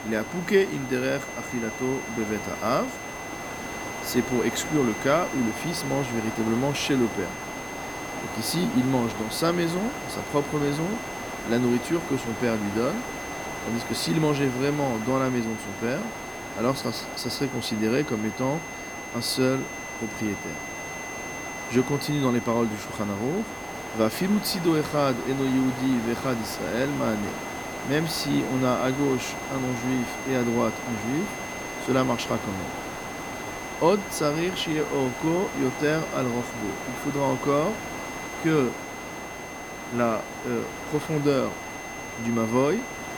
C'est pour exclure le cas où le fils mange véritablement chez le père. Donc, ici, il mange dans sa maison, dans sa propre maison, la nourriture que son père lui donne. Tandis que s'il mangeait vraiment dans la maison de son père, alors ça, ça serait considéré comme étant un seul propriétaire. Je continue dans les paroles du Shulchanarur. Va filoutsi do echad vechad israël mané même si on a à gauche un non juif et à droite un juif cela marchera quand même. Od tsarir orko yoter al rochbo. Il faudra encore que la euh, profondeur du mavoy